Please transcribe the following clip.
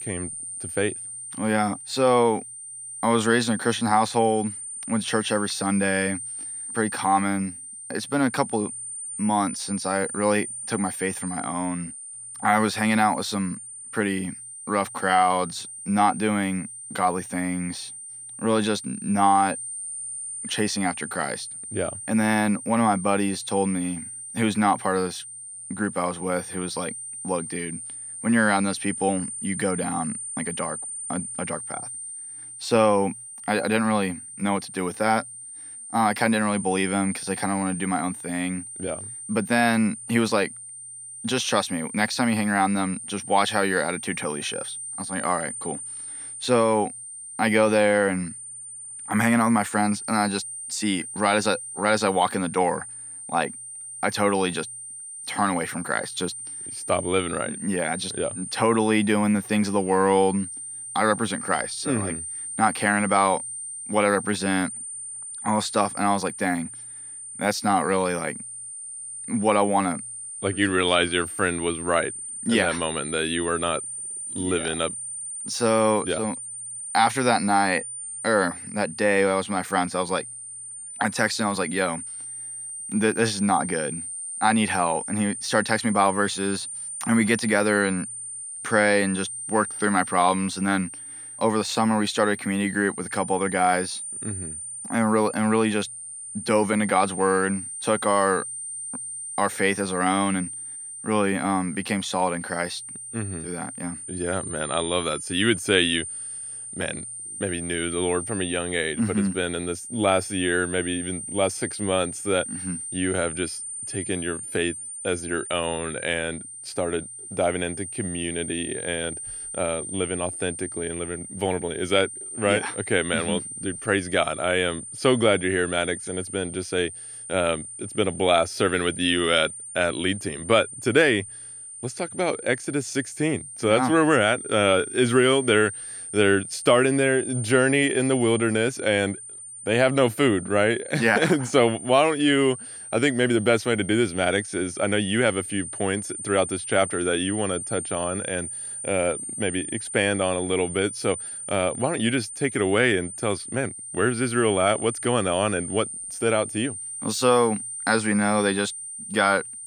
came to faith. Oh, well, yeah. So I was raised in a Christian household, went to church every Sunday, Pretty common. It's been a couple months since I really took my faith for my own. I was hanging out with some pretty rough crowds, not doing godly things, really just not chasing after Christ. Yeah. And then one of my buddies told me, who was not part of this group I was with, who was like, "Look, dude, when you're around those people, you go down like a dark a, a dark path." So I, I didn't really know what to do with that. Uh, I kind of didn't really believe him because I kind of want to do my own thing. Yeah. But then he was like, "Just trust me. Next time you hang around them, just watch how your attitude totally shifts." I was like, "All right, cool." So I go there and I'm hanging out with my friends, and I just see right as I right as I walk in the door, like I totally just turn away from Christ. Just stop living right. Yeah. Just yeah. totally doing the things of the world. I represent Christ, so mm-hmm. like not caring about what I represent. All this stuff. And I was like, dang, that's not really like, what I want to. Like, you realize your friend was right in yeah. that moment that you were not living up. Yeah. A- so, yeah. so, after that night or that day, I was with my friends. I was like, I texted him, I was like, yo, th- this is not good. I need help. And he started texting me Bible verses. And we get together and pray and just work through my problems. And then over the summer, we started a community group with a couple other guys. Mm hmm. And really, just dove into God's Word, took our our faith as our own, and really um, became solid in Christ. Mm-hmm. Through that, yeah, yeah, man, I love that. So you would say you, man, maybe knew the Lord from a young age, mm-hmm. but it's been in this last year, maybe even last six months, that mm-hmm. you have just taken your faith. As your own, and started diving into community and uh, living authentically and living vulnerably. Is that right? Yeah. Okay, man. Mm-hmm. Well, dude, praise God. I am so glad you're here, Maddox, and it's been just a, um, it's been a blast serving with you at at Lead Team. But today, let's talk about Exodus 16. So that's wow. where we're at. Uh, Israel, they're they're starting their journey in the wilderness and they have no food right yeah and so why don't you i think maybe the best way to do this maddox is i know you have a few points throughout this chapter that you want to touch on and uh, maybe expand on a little bit so uh, why don't you just take it away and tell us man where's israel at what's going on and what stood out to you well, so as we know they just got